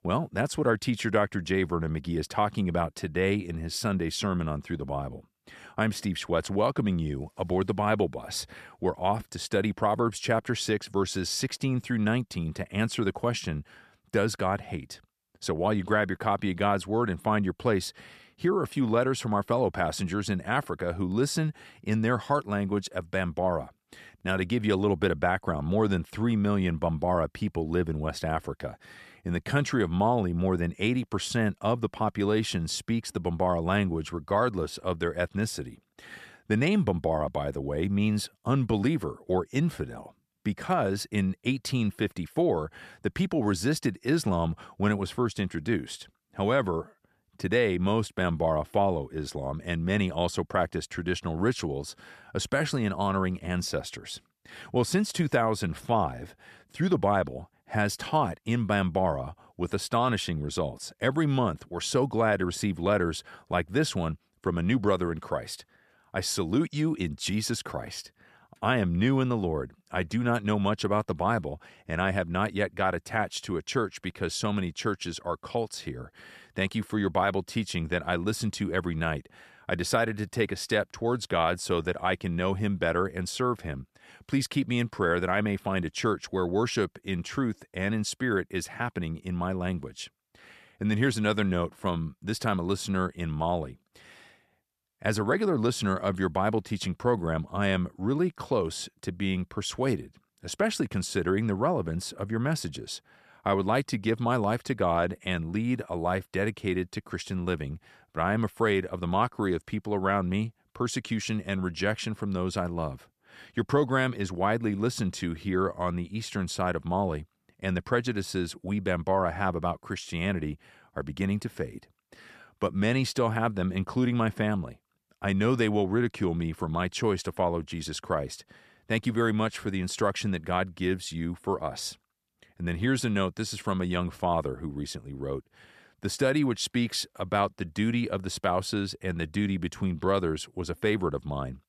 Well, that's what our teacher, Dr. J. Vernon McGee, is talking about today in his Sunday sermon on Through the Bible. I'm Steve Schwetz, welcoming you aboard the Bible bus. We're off to study Proverbs chapter six, verses sixteen through nineteen to answer the question: Does God hate? So while you grab your copy of God's word and find your place, here are a few letters from our fellow passengers in Africa who listen in their heart language of Bambara. Now, to give you a little bit of background, more than 3 million Bambara people live in West Africa. In the country of Mali, more than 80% of the population speaks the Bambara language, regardless of their ethnicity. The name Bambara, by the way, means unbeliever or infidel, because in 1854 the people resisted Islam when it was first introduced. However, Today, most Bambara follow Islam and many also practice traditional rituals, especially in honoring ancestors. Well, since 2005, through the Bible, has taught in Bambara with astonishing results. Every month, we're so glad to receive letters like this one from a new brother in Christ. I salute you in Jesus Christ. I am new in the Lord. I do not know much about the Bible and I have not yet got attached to a church because so many churches are cults here. Thank you for your Bible teaching that I listen to every night. I decided to take a step towards God so that I can know him better and serve him. Please keep me in prayer that I may find a church where worship in truth and in spirit is happening in my language. And then here's another note from this time a listener in Mali. As a regular listener of your Bible teaching program, I am really close to being persuaded, especially considering the relevance of your messages. I would like to give my life to God and lead a life dedicated to Christian living, but I am afraid of the mockery of people around me, persecution, and rejection from those I love. Your program is widely listened to here on the eastern side of Mali, and the prejudices we Bambara have about Christianity are beginning to fade. But many still have them, including my family. I know they will ridicule me for my choice to follow Jesus Christ. Thank you very much for the instruction that God gives you for us. And then here's a note. This is from a young father who recently wrote The study which speaks about the duty of the spouses and the duty between brothers was a favorite of mine.